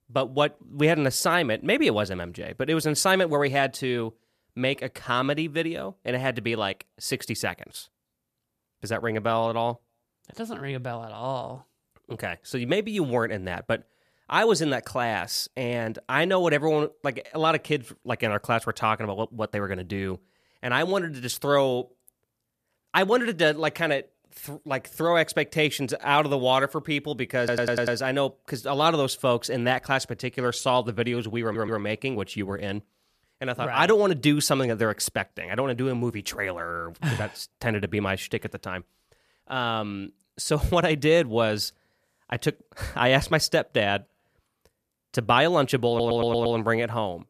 but what we had an assignment maybe it was mmj but it was an assignment where we had to make a comedy video and it had to be like 60 seconds. Does that ring a bell at all? It doesn't ring a bell at all. Okay. So you, maybe you weren't in that, but I was in that class and I know what everyone like a lot of kids like in our class were talking about what, what they were going to do and I wanted to just throw I wanted to like kind of th- like throw expectations out of the water for people because I know cuz a lot of those folks in that class in particular saw the videos we were making which you were in and i thought right. i don't want to do something that they're expecting i don't want to do a movie trailer that tended to be my shtick at the time um, so what i did was i took i asked my stepdad to buy a lunchable and bring it home